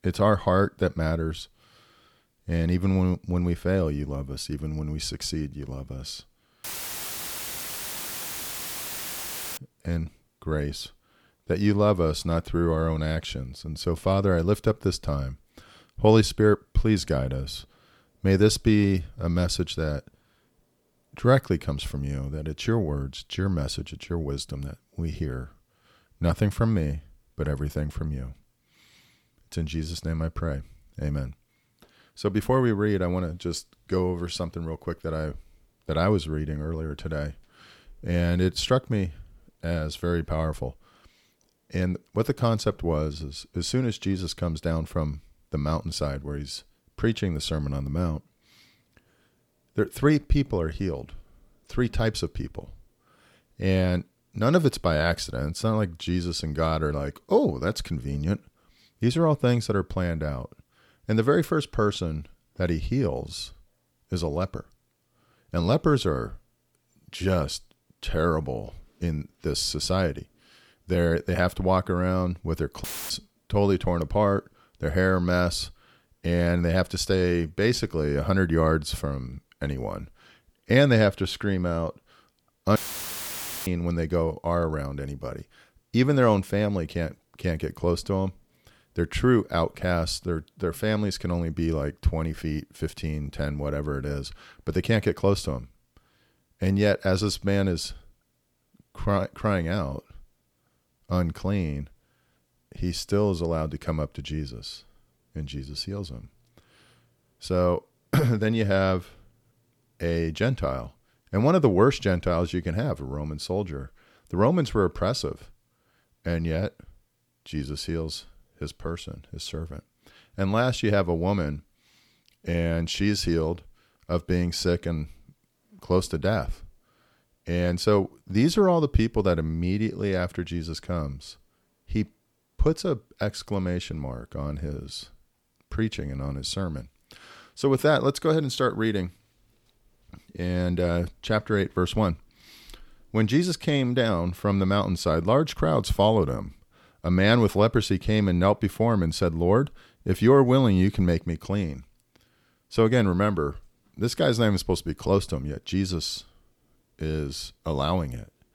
it's our heart that matters and even when when we fail you love us, even when we succeed you love us and grace that you love us, not through our own actions. and so, father, i lift up this time, holy spirit, please guide us. may this be a message that directly comes from you, that it's your words, it's your message, it's your wisdom that we hear. nothing from me, but everything from you. it's in jesus' name i pray. amen. so before we read, i want to just go over something real quick that i that I was reading earlier today and it struck me as very powerful and what the concept was is as soon as Jesus comes down from the mountainside where he's preaching the sermon on the mount there three people are healed three types of people and none of it's by accident it's not like Jesus and God are like oh that's convenient these are all things that are planned out and the very first person that he heals is a leper and lepers are just terrible in this society. They're, they have to walk around with their clothes totally torn apart, their hair a mess, and they have to stay basically 100 yards from anyone. And they have to scream out unclean, unclean when they go are around anybody. Even their own family can't, can't get close to them they're true outcasts. their their families can only be like 20 feet, 15, 10, whatever it is. but they can't get close to him. and yet as this man is cry, crying out, unclean, he still is allowed to come up to jesus. and jesus heals him. so then you have a gentile, and one of the worst gentiles you can have, a roman soldier. the romans were oppressive. and yet jesus heals his person his servant and last you have a woman and she's healed of being sick and close to death and so these are all the people that immediately after jesus comes he puts a exclamation mark on his preaching and on his sermon so with that let's go ahead and start reading and uh, chapter 8 verse 1 when jesus came down from the mountainside large crowds followed him a man with leprosy came and knelt before him and said, "Lord, if you're willing, you can make me clean." So again, remember, this guy's not even supposed to be close to him, yet Jesus is allowing it.